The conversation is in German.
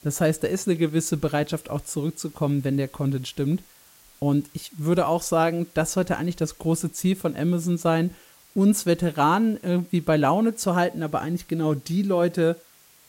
Das heißt, da ist eine gewisse Bereitschaft auch zurückzukommen, wenn der Content stimmt und ich würde auch sagen, das sollte eigentlich das große Ziel von Amazon sein, uns Veteranen irgendwie bei Laune zu halten, aber eigentlich genau die Leute